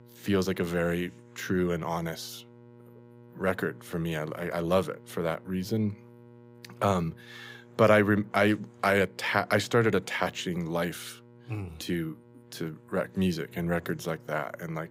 feels like a very true and honest record for me I, I love it for that reason um but I rem- I I, atta- I started attaching life mm. to to rec- music and records like that, and